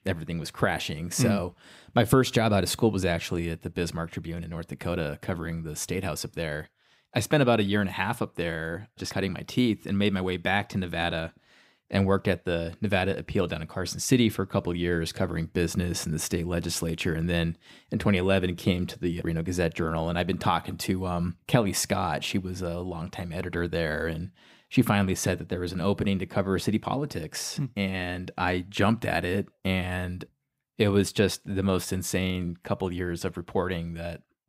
everything was crashing so mm. my first job out of school was actually at the bismarck tribune in north dakota covering the state house up there i spent about a year and a half up there just cutting my teeth and made my way back to nevada and worked at the nevada appeal down in carson city for a couple of years covering business and the state legislature and then in 2011 came to the reno gazette journal and i've been talking to um, kelly scott she was a longtime editor there and she Finally, said that there was an opening to cover city politics, mm. and I jumped at it. And it was just the most insane couple of years of reporting that